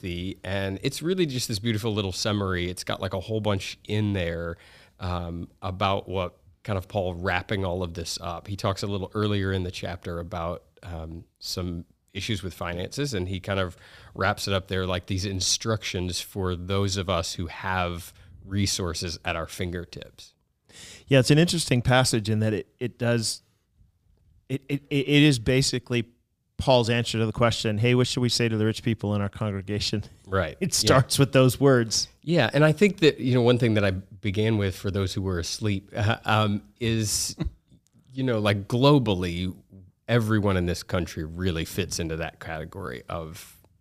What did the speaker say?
and it's really just this beautiful little summary. It's got like a whole bunch in there um, about what kind of Paul wrapping all of this up. He talks a little earlier in the chapter about um, some issues with finances, and he kind of wraps it up there like these instructions for those of us who have. Resources at our fingertips. Yeah, it's an interesting passage in that it, it does, it, it it is basically Paul's answer to the question, hey, what should we say to the rich people in our congregation? Right. It starts yeah. with those words. Yeah, and I think that, you know, one thing that I began with for those who were asleep uh, um, is, you know, like globally, everyone in this country really fits into that category of